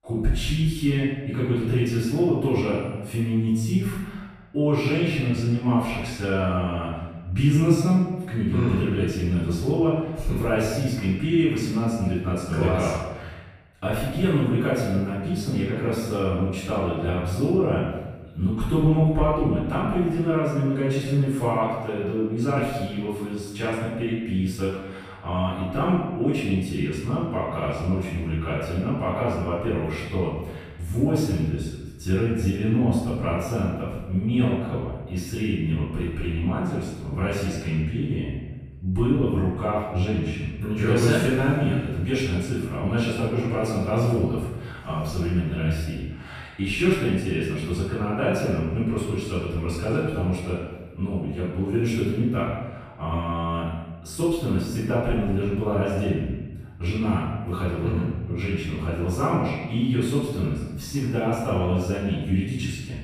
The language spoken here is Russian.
купчихи и какое-то третье слово, тоже феминитив, о женщинах занимавшихся бизнесом, в книге mm-hmm. употребляется именно это слово, в Российской империи в 18-19 веках. Офигенно увлекательно написано, я как раз ну, читал ее для обзора. Ну, кто бы мог подумать, там приведены разные многочисленные факты из архивов, из частных переписок. И там очень интересно, показано, очень увлекательно, показано, во-первых, что 80-90% мелкого и среднего предпринимательства в Российской империи было в руках женщин. Ничего это себе. такой феномен, это бешеная цифра. У нас сейчас такой же процент разводов а, в современной России. Еще что интересно, что законодательно, вот мне просто хочется об этом рассказать, потому что ну, я был уверен, что это не так. А, собственность всегда принадлеж... была раздельной. Жена выходила, uh-huh. ну, женщина выходила замуж, и ее собственность всегда оставалась за ней юридически.